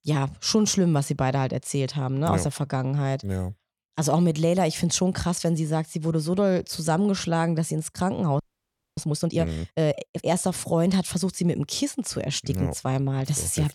ja, schon schlimm, was sie beide halt erzählt haben, ne, ja. aus der Vergangenheit. Ja. Also auch mit Leila, ich finde es schon krass, wenn sie sagt, sie wurde so doll zusammengeschlagen, dass sie ins Krankenhaus musste und ihr mhm. äh, erster Freund hat versucht, sie mit dem Kissen zu ersticken no. zweimal. Das so ist